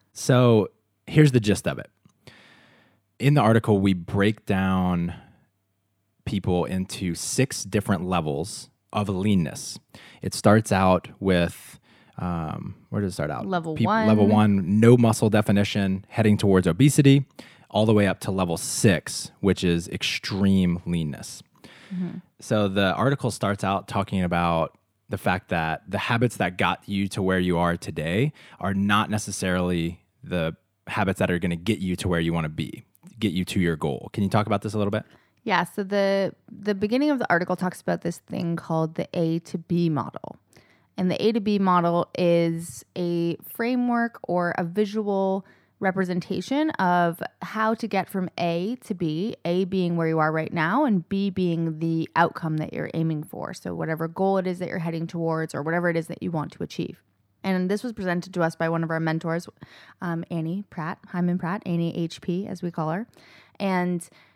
So, here's the gist of it in the article we break down people into six different levels of leanness it starts out with um, where does it start out level, people, one. level one no muscle definition heading towards obesity all the way up to level six which is extreme leanness mm-hmm. so the article starts out talking about the fact that the habits that got you to where you are today are not necessarily the habits that are going to get you to where you want to be, get you to your goal. Can you talk about this a little bit? Yeah, so the the beginning of the article talks about this thing called the A to B model. And the A to B model is a framework or a visual representation of how to get from A to B, A being where you are right now and B being the outcome that you're aiming for. So whatever goal it is that you're heading towards or whatever it is that you want to achieve. And this was presented to us by one of our mentors, um, Annie Pratt, Hyman Pratt, Annie HP, as we call her. And